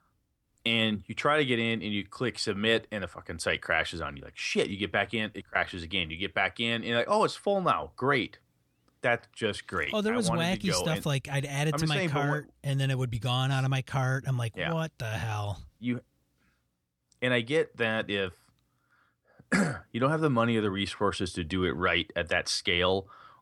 And you try to get in, and you click submit, and the fucking site crashes on you. Like shit. You get back in, it crashes again. You get back in, and you're like, oh, it's full now. Great. That's just great. Oh, there I was wacky stuff like I'd add it I'm to my saying, cart, what, and then it would be gone out of my cart. I'm like, yeah, what the hell? You. And I get that if you don't have the money or the resources to do it right at that scale